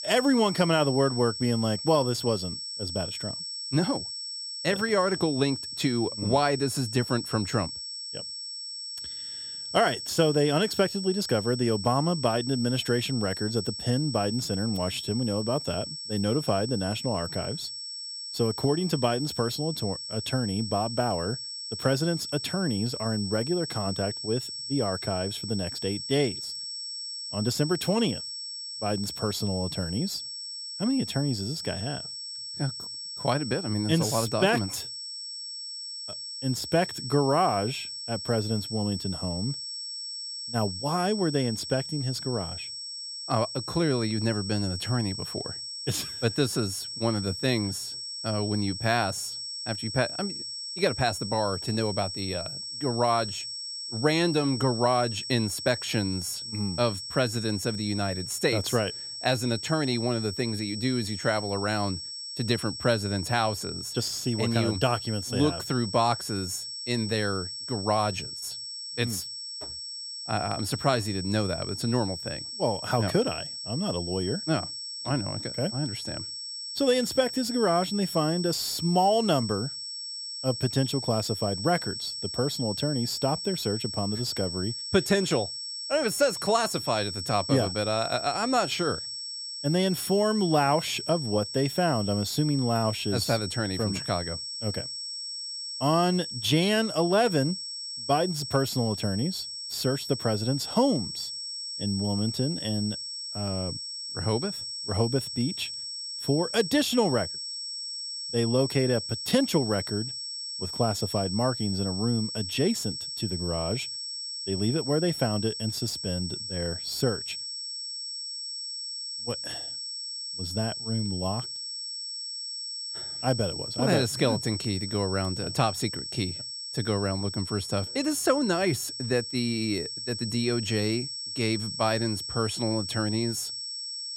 Everyone coming out of the word work being like, well, this wasn't as bad as Trump. No. Every yeah. article linked to why this is different from Trump. Yep. All right. So they unexpectedly discovered the Obama Biden administration records at the Penn Biden Center in Washington. We know about that. They notified the National Archives. So, according to Biden's personal attor- attorney, Bob Bauer, the president's attorneys are in regular contact with the archives for the next eight days. On December 20th, Biden's personal attorneys. How many attorneys does this guy have? Quite a bit. I mean, there's a lot of documents. uh, Inspect garage at President's Wilmington home. Now, why were they inspecting his garage? Uh, Clearly, you've never been an attorney before. But this is one of the things uh, when you pass, after you pass, I mean, you got to pass the bar to know about the uh, garage. Random garage inspections mm. of presidents of the United States, That's right as an attorney, one of the things that you do is you travel around to different presidents' houses, just to see what kind you of documents they look have. through boxes in their garages it's mm. uh, I'm surprised you didn't know that, but it's a normal thing. Well, how no. could I? I'm not a lawyer no, I know I could, okay, I understand so they inspect his garage and they find a small number. Of potential classified records, the personal attorneys stopped their search upon the discovery. Potential, I don't know if it says classified at the top of yeah. it, but I, I, I'm not sure. And they inform Lausch of what they found. I'm assuming Lausch is that attorney from, from Chicago. Okay. On Jan. 11, Biden's personal attorneys search the president's homes in Wilmington and uh, Rehoboth, Rehoboth Beach, for additional records. They locate a potential record with classified markings in a room adjacent to the garage they leave it where they found it and suspend their search what was that room locked i bet it was i, I bet. had a skeleton key to go around a top secret key to go around looking for stuff it is so nice that the that the doj gave biden's personal attorneys